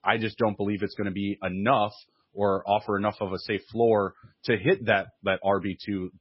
I just don't believe it's going to be enough or offer enough of a safe floor to hit that that RB two